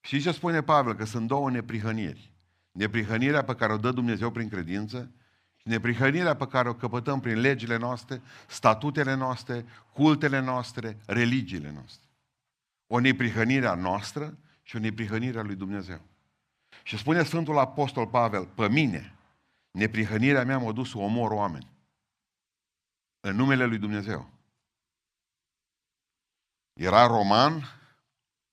Și ce spune Pavel? Că sunt două neprihăniri. Neprihănirea pe care o dă Dumnezeu prin credință și neprihănirea pe care o căpătăm prin legile noastre, statutele noastre, cultele noastre, religiile noastre. O neprihănire a noastră și o neprihănire a lui Dumnezeu. Și spune Sfântul Apostol Pavel, pe mine, neprihănirea mea m-a dus să omor oameni în numele lui Dumnezeu. Era roman